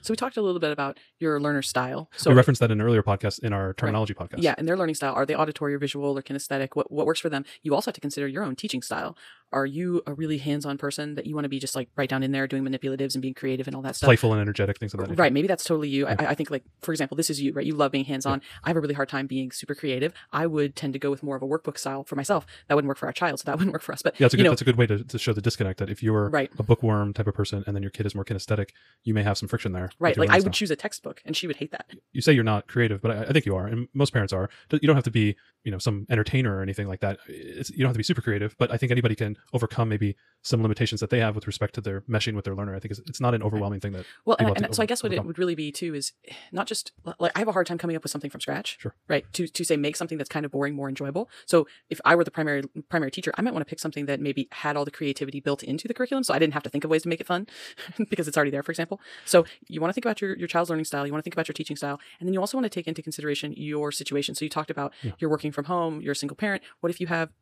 So we talked a little bit about your learner style. So we referenced like, that in an earlier podcast in our terminology right. podcast. Yeah, and their learning style, are they auditory or visual or kinesthetic? What what works for them? You also have to consider your own teaching style. Are you a really hands on person that you want to be just like right down in there doing manipulatives and being creative and all that stuff? Playful and energetic, things of that nature. Right. Maybe that's totally you. Yeah. I, I think, like, for example, this is you, right? You love being hands on. Yeah. I have a really hard time being super creative. I would tend to go with more of a workbook style for myself. That wouldn't work for our child. So that wouldn't work for us. But yeah, that's a good, you know, that's a good way to, to show the disconnect that if you're right. a bookworm type of person and then your kid is more kinesthetic. You may have some friction there, right? Like I stuff. would choose a textbook, and she would hate that. You say you're not creative, but I, I think you are, and most parents are. You don't have to be, you know, some entertainer or anything like that. It's you don't have to be super creative, but I think anybody can overcome maybe some limitations that they have with respect to their meshing with their learner. I think it's, it's not an overwhelming right. thing that well, and, I, have and to that, over, so I guess what overcome. it would really be too is not just like I have a hard time coming up with something from scratch. Sure right to to say make something that's kind of boring more enjoyable so if i were the primary primary teacher i might want to pick something that maybe had all the creativity built into the curriculum so i didn't have to think of ways to make it fun because it's already there for example so you want to think about your your child's learning style you want to think about your teaching style and then you also want to take into consideration your situation so you talked about yeah. you're working from home you're a single parent what if you have